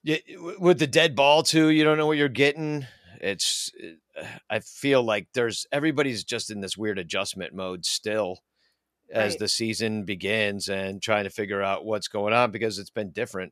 with the dead ball too, you don't know what you're getting. It's, I feel like there's everybody's just in this weird adjustment mode still right. as the season begins and trying to figure out what's going on because it's been